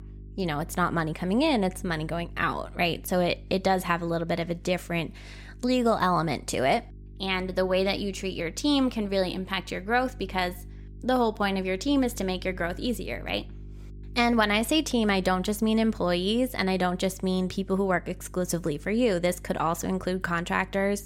you know, it's not money coming in, it's money going out, right? So it, it does have a little bit of a different legal element to it. And the way that you treat your team can really impact your growth because the whole point of your team is to make your growth easier, right? And when I say team, I don't just mean employees and I don't just mean people who work exclusively for you. This could also include contractors